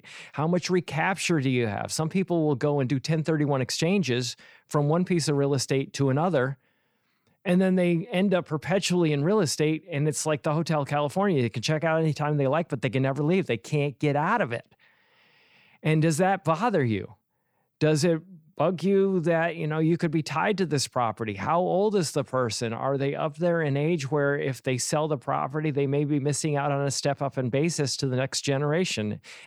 How much recapture do you have? Some people will go and do 1031 exchanges from one piece of real estate to another. And then they end up perpetually in real estate, and it's like the Hotel California. They can check out anytime they like, but they can never leave. They can't get out of it. And does that bother you? Does it bug you that you know you could be tied to this property? How old is the person? Are they up there in age where if they sell the property, they may be missing out on a step up in basis to the next generation?